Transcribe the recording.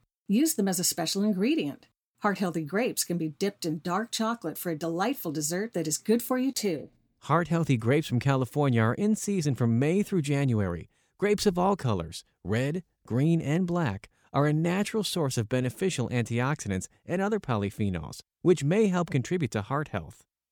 Use them as a special ingredient. Heart healthy grapes can be dipped in dark chocolate for a delightful dessert that is good for you too. Heart healthy grapes from California are in season from May through January. Grapes of all colors, red, green, and black, are a natural source of beneficial antioxidants and other polyphenols, which may help contribute to heart health.